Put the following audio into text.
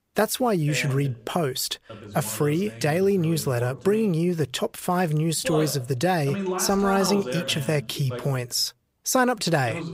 That's why you should read Post, a free daily newsletter bringing you the top five news stories of the day, summarising each of their key points. Sign up today